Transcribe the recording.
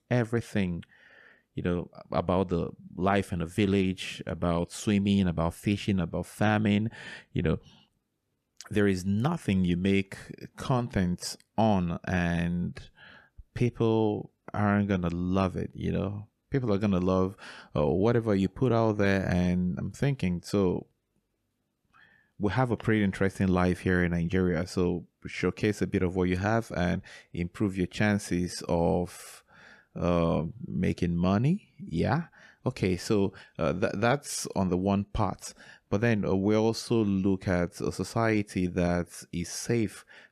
everything, you know, about the life in a village, about swimming, about fishing, about farming, you know there is nothing you make content on and people aren't gonna love it you know people are gonna love uh, whatever you put out there and i'm thinking so we have a pretty interesting life here in nigeria so showcase a bit of what you have and improve your chances of uh, making money yeah okay so uh, th- that's on the one part but then uh, we also look at a society that is safe